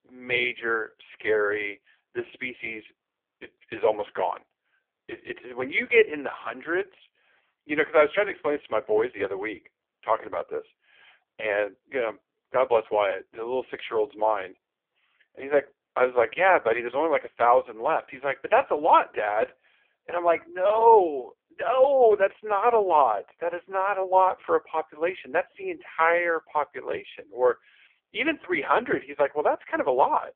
major, scary. This species it, is almost gone. It, it's when you get in the hundreds. You know, because I was trying to explain this to my boys the other week, talking about this, and you know, God bless Wyatt, the little six-year-old's mind. And he's like, "I was like, yeah, buddy, there's only like a thousand left." He's like, "But that's a lot, Dad." And I'm like, "No, no, that's not a lot. That is not a lot for a population. That's the entire population, or even 300." He's like, "Well, that's kind of a lot."